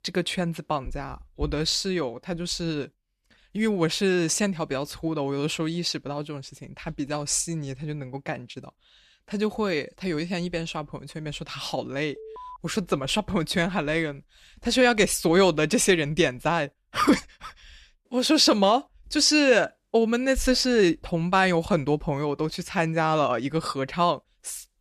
这个圈子绑架。我的室友他就是，因为我是线条比较粗的，我有的时候意识不到这种事情，他比较细腻，他就能够感知到，他就会他有一天一边刷朋友圈，一边说他好累。我说怎么刷朋友圈还累人，他说要给所有的这些人点赞。我说什么？就是我们那次是同班，有很多朋友都去参加了一个合唱